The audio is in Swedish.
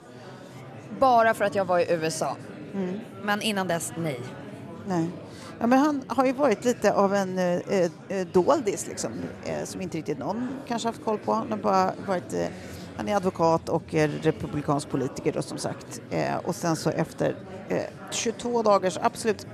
Bara för att jag var i USA, mm. men innan dess nej. Nej, ja, men han har ju varit lite av en äh, äh, doldis, liksom äh, som inte riktigt någon kanske haft koll på. Han har bara varit äh, han är advokat och äh, republikansk politiker då, som sagt. Äh, och sen så efter äh, 22 dagars absolut